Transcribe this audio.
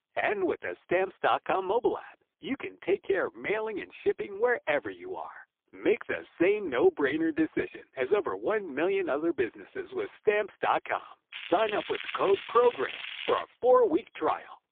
And with the Stamps.com mobile app, you can take care of mailing and shipping wherever you are. Make the same no brainer decision as over 1 million other businesses with Stamps.com. Sign up with Code PROGRAM for a four week trial,